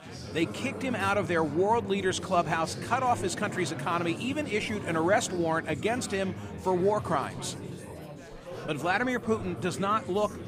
They kicked him out of their world leaders clubhouse, cut off his country's economy, even issued an arrest warrant against him for war crimes. But Vladimir Putin does not look